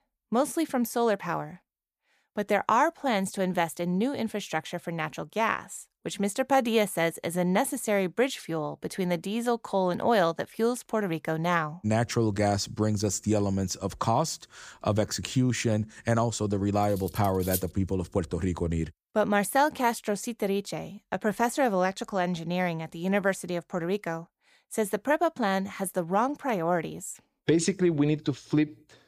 mostly from solar power. But there are plans to invest in new infrastructure for natural gas, which Mr. Padilla says is a necessary bridge fuel between the diesel, coal, and oil that fuels Puerto Rico now. Natural gas brings us the elements of cost, of execution, and also the reliable power that the people of Puerto Rico need. But Marcel Castro Citeriche, a professor of electrical engineering at the University of Puerto Rico, Says the PREPA plan has the wrong priorities. Basically, we need to flip